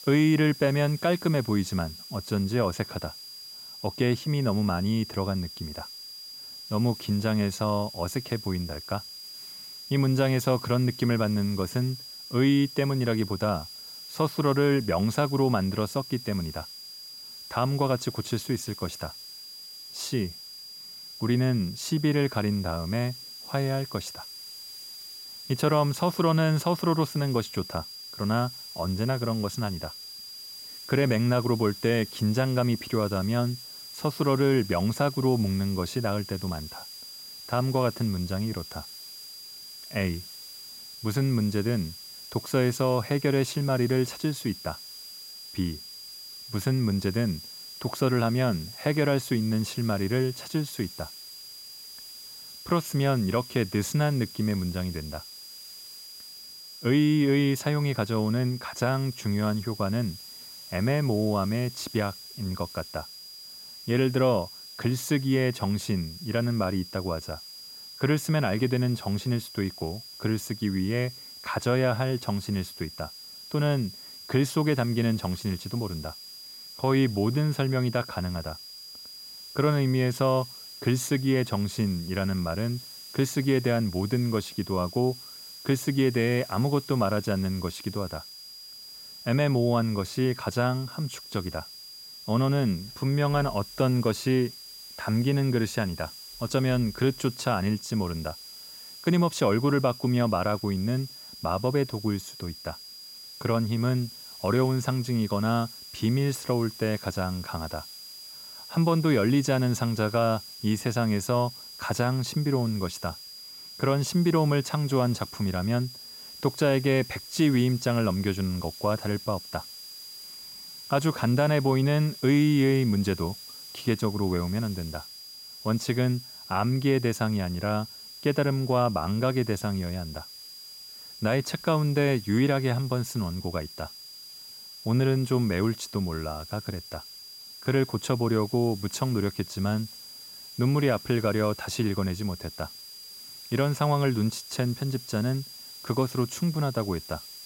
의의를 빼면 깔끔해 보이지만 어쩐지 어색하다. 어깨에 힘이 너무 많이 들어간 느낌이다. 너무 긴장해서 어색해 보인달까? 이 문장에서 그런 느낌을 받는 것은 의의 때문이라기보다 서술어를 명사구로 만들어 썼기 때문이다. 다음과 같이 고칠 수 있을 것이다. 시. 우리는 시비를 가린 다음에 화해할 것이다. 이처럼 서술어는 서술어로 쓰는 것이 좋다. 그러나 언제나 그런 것은 아니다. 글의 맥락으로 볼때 긴장감이 필요하다면 서술어를 명사구로 묶는 것이 나을 때도 많다. 다음과 같은 문장이 이렇다. a. 무슨 문제든 독서에서 해결의 실마리를 찾을 수 있다. b. 무슨 문제든 독서를 하면 해결할 수 있는 실마리를 찾을 수 있다. 풀었으면 이렇게 느슨한 느낌의 문장이 된다. 의의 사용이 가져오는 가장 중요한 효과는 애매모호함의 집약인 것 같다. 예를 들어 글쓰기의 정신이라는 말이 있다고 하자. 글을 쓰면 알게 되는 정신일 수도 있고 글을 쓰기 위해 가져야 할 정신일 수도 있다. 또는 글 속에 담기는 정신일지도 모른다. 거의 모든 설명이 다 가능하다. 그런 의미에서 글쓰기의 정신이라는 말은 글쓰기에 대한 모든 것이기도 하고 글쓰기에 대해 아무것도 말하지 않는 것이기도 하다. 애매모호한 것이 가장 함축적이다. 언어는 분명한 어떤 것이 담기는 그릇이 아니다. 어쩌면 그릇조차 아닐지 모른다. 끊임없이 얼굴을 바꾸며 말하고 있는 마법의 도구일 수도 있다. 그런 힘은 어려운 상징이거나 비밀스러울 때 가장 강하다. 한 번도 열리지 않은 상자가 이 세상에서 가장 신비로운 것이다. 그런 신비로움을 창조한 작품이라면 독자에게 백지 위임장을 넘겨주는 것과 다를 바 없다. 아주 간단해 보이는 의의의 문제도 기계적으로 외우면 안 된다. 원칙은 암기의 대상이 아니라 깨달음과 망각의 대상이어야 한다. 나의 책 가운데 유일하게 한번 쓴 원고가 있다. 오늘은 좀 매울지도 몰라가 그랬다. 글을 고쳐보려고 무척 노력했지만 눈물이 앞을 가려 다시 읽어내지 못했다. 이런 상황을 눈치챈 편집자는 그것으로 충분하다고 했다.